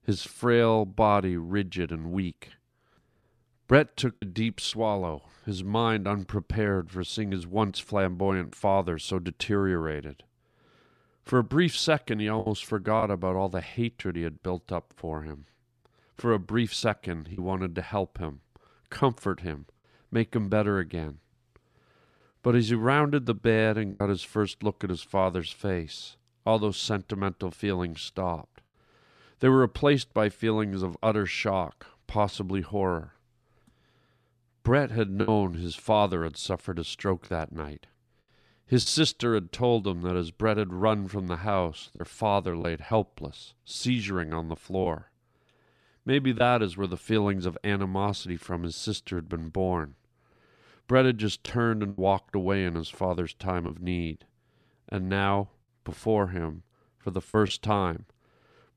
his frail body rigid and weak. Brett took a deep swallow, his mind unprepared for seeing his once flamboyant father so deteriorated. For a brief second he almost forgot about all the hatred he had built up for him. For a brief second he wanted to help him, comfort him, make him better again. But as he rounded the bed and got his first look at his father's face, all those sentimental feelings stopped. They were replaced by feelings of utter shock, possibly horror. Brett had known his father had suffered a stroke that night. His sister had told him that as Brett had run from the house, their father lay helpless, seizuring, on the floor. Maybe that is where the feelings of animosity from his sister had been born. Brett had just turned and walked away in his father's time of need. And now, before him, for the first time,